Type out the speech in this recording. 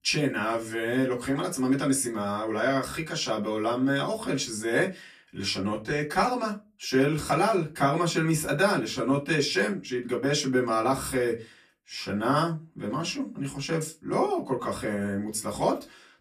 צ'נה ולוקחים על עצמם את המשימה אולי הכי קשה בעולם האוכל שזה לשנות קרמה של חלל קרמה של מסעדה לשנות שם שהתגבש במהלך. שנה ומשהו, אני חושב, לא כל כך uh, מוצלחות.